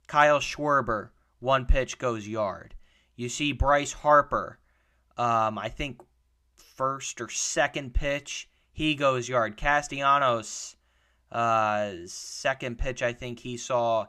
Kyle Schwerber, one pitch goes yard. You see Bryce Harper, um, I think first or second pitch, he goes yard. Castellanos, uh, second pitch, I think he saw...